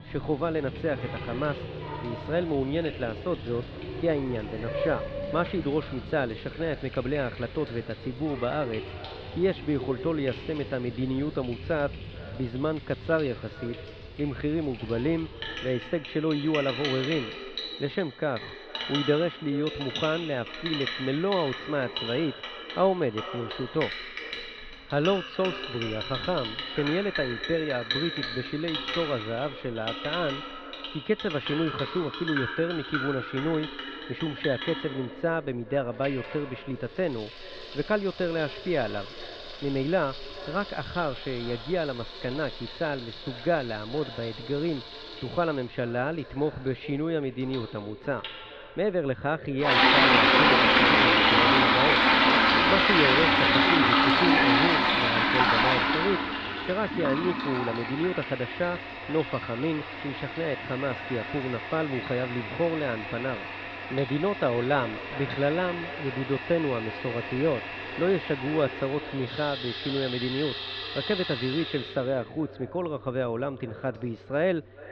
שחובה לנצח את החמאס וישראל מעוניינת לעשות זאת כי העניין בנפשה. מה שידרוש מצה"ל לשכנע את מקבלי ההחלטות ואת הציבור בארץ כי יש ביכולתו ליישם את המדיניות המוצעת בזמן קצר יחסית, במחירים מוגבלים וההישג שלו יהיו עליו עוררין. לשם כך הוא יידרש להיות מוכן להפעיל את מלוא העוצמה הצבאית העומדת לרשותו. הלורד סולסברי החכם, שניהל את האימפריה הבריטית בשלהי תור הזהב שלה, טען כי קצב השינוי חשוב אפילו יותר מכיוון השינוי, משום שהקצב נמצא במידה רבה יותר בשליטתנו, וקל יותר להשפיע עליו. ממילא, רק אחר שיגיע למסקנה כי צה"ל מסוגל לעמוד באתגרים, תוכל הממשלה לתמוך בשינוי המדיניות המוצע. מעבר לכך, יהיה על צה"ל להכין את הציבור הישראלי לבאות. מה שיעורר כצפוי ויכוחים ערים מעל כל במה אפשרית, שרק יעניקו למדיניות החדשה נופח אמין, שישכנע את חמאס כי הפור נפל והוא חייב לבחור לאן פניו. מדינות העולם, בכללם ידידותינו המסורתיות, לא ישגרו הצהרות תמיכה בשינוי המדיניות. רכבת אווירית של שרי החוץ מכל רחבי העולם תנחת בישראל,